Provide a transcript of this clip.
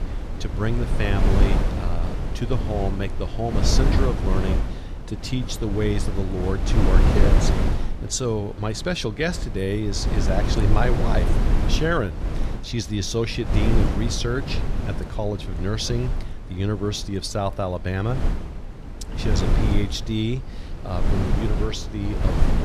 to bring the family uh, to the home, make the home a center of learning, to teach the ways of the Lord to our kids. And so, my special guest today is is actually my wife, Sharon. She's the associate dean of research at the College of Nursing, the University of South Alabama. She has a PhD uh, from the University of